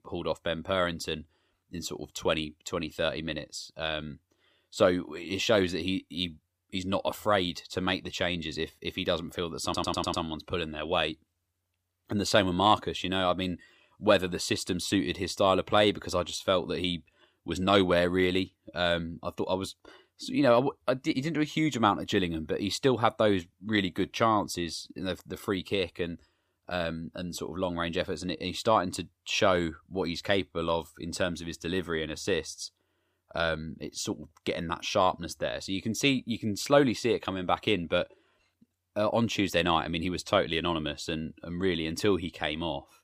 pulled off Ben Perrington in sort of 20, 20 30 minutes um so it shows that he he he's not afraid to make the changes if if he doesn't feel that someone's pulling their weight and the same with Marcus you know I mean whether the system suited his style of play because I just felt that he was nowhere really um, i thought i was you know I, I did, he didn't do a huge amount at Gillingham, but he still had those really good chances in the, the free kick and um, and sort of long range efforts and, it, and he's starting to show what he's capable of in terms of his delivery and assists um, it's sort of getting that sharpness there so you can see you can slowly see it coming back in but uh, on tuesday night i mean he was totally anonymous and, and really until he came off